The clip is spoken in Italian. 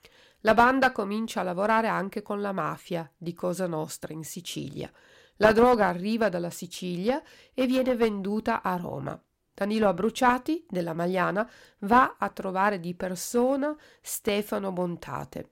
La banda comincia a lavorare anche con la mafia di Cosa Nostra in Sicilia. La droga arriva dalla Sicilia e viene venduta a Roma. Danilo Abruciati della Magliana va a trovare di persona Stefano Bontate,